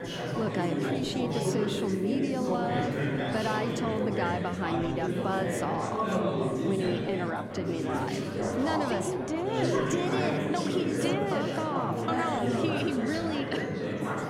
Look, I appreciate the social media love, but I told the guy behind me to buzz off when he interrupted me live none of See, us he did he didn't no it he did fuck off no no, no. He, he really